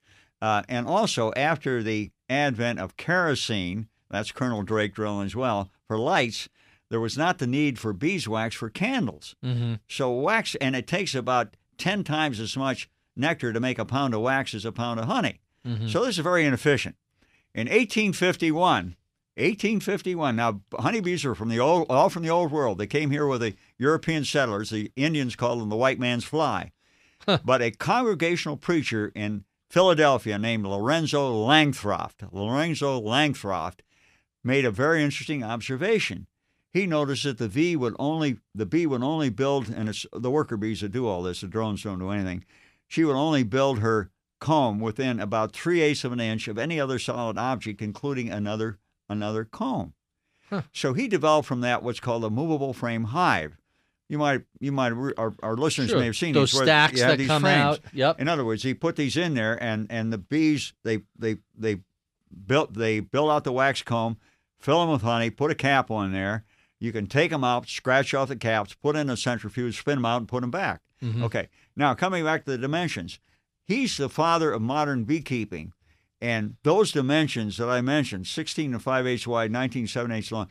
and also after the advent of kerosene, that's Colonel Drake drilling as well for lights. There was not the need for beeswax for candles. Mm-hmm. So wax, and it takes about ten times as much nectar to make a pound of wax as a pound of honey. Mm-hmm. So this is very inefficient. In 1851. 1851. Now, honeybees are from the old, all from the old world. They came here with the European settlers. The Indians called them the white man's fly. but a congregational preacher in Philadelphia named Lorenzo Langthroft, Lorenzo Langthroft, made a very interesting observation. He noticed that the bee, would only, the bee would only build, and it's the worker bees that do all this. The drones don't do anything. She would only build her comb within about three eighths of an inch of any other solid object, including another. Another comb, huh. so he developed from that what's called a movable frame hive. You might, you might, our, our listeners sure. may have seen those these stacks where, you that have these come frames. out. Yep. In other words, he put these in there, and and the bees they they they built they build out the wax comb, fill them with honey, put a cap on there. You can take them out, scratch off the caps, put in a centrifuge, spin them out, and put them back. Mm-hmm. Okay. Now coming back to the dimensions, he's the father of modern beekeeping and those dimensions that i mentioned 16 to 5 eighths wide 19 to 7 eighths long